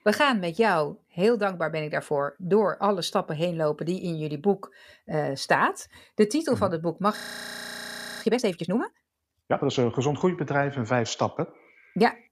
We gaan met jou, heel dankbaar ben ik daarvoor, door alle stappen heen lopen die in jullie boek uh, staat. De titel mm-hmm. van het boek mag je best eventjes noemen? Ja, dat is uh, Gezond Bedrijf in vijf stappen. Ja,